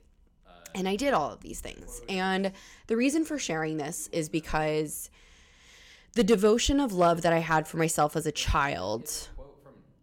And I did all of these things. And the reason for sharing this is because the devotion of love that I had for myself as a child